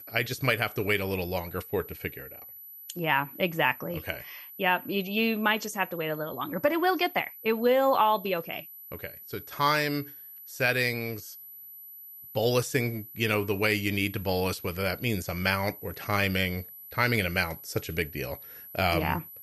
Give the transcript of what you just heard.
I just might have to wait a little longer for it to figure it out. Yeah. Exactly. Okay. Yeah. You you might just have to wait a little longer, but it will get there. It will all be okay. Okay. So time settings, bolusing. You know the way you need to bolus, whether that means amount or timing. Timing and amount, such a big deal. Um, yeah.